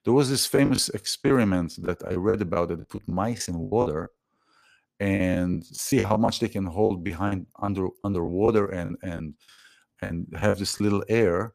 there was this famous experiment that i read about that put mice in water and see how much they can hold behind under underwater and and and have this little air